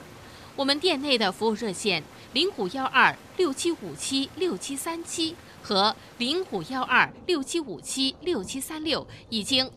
我们店内的服务热线零五幺二六七五七六七三七和零五幺二六七五七六七三六已经